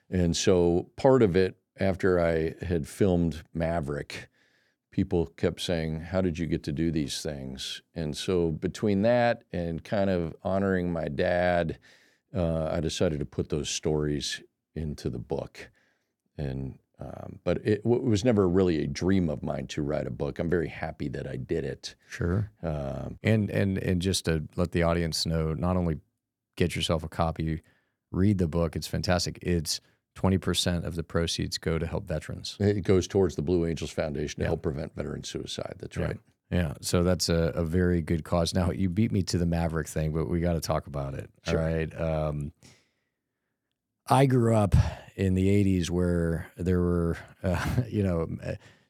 and so part of it after I had filmed Maverick people kept saying how did you get to do these things and so between that and kind of honoring my dad uh, i decided to put those stories into the book and um, but it, w- it was never really a dream of mine to write a book i'm very happy that i did it sure um, and and and just to let the audience know not only get yourself a copy read the book it's fantastic it's 20% of the proceeds go to help veterans it goes towards the blue angels foundation to yeah. help prevent veteran suicide that's right, right. yeah so that's a, a very good cause now you beat me to the maverick thing but we got to talk about it sure. all right um, i grew up in the 80s where there were uh, you know